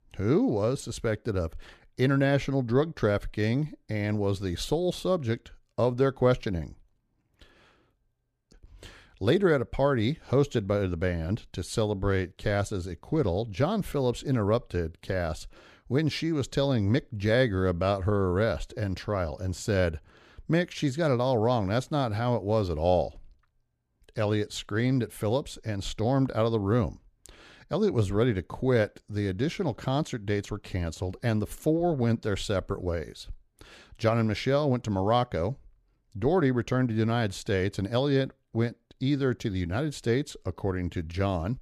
who was suspected of. International drug trafficking and was the sole subject of their questioning. Later, at a party hosted by the band to celebrate Cass's acquittal, John Phillips interrupted Cass when she was telling Mick Jagger about her arrest and trial and said, Mick, she's got it all wrong. That's not how it was at all. Elliot screamed at Phillips and stormed out of the room. Elliot was ready to quit. The additional concert dates were canceled, and the four went their separate ways. John and Michelle went to Morocco. Doherty returned to the United States, and Elliot went either to the United States, according to John,